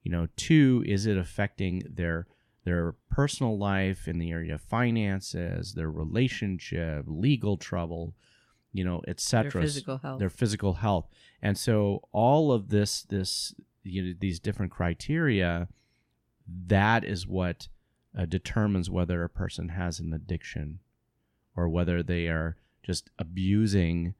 You know, two, is it affecting their their personal life in the area of finances, their relationship, legal trouble, you know, etc. Their physical health. Their physical health. And so all of this, this, you know, these different criteria, that is what uh, determines whether a person has an addiction or whether they are just abusing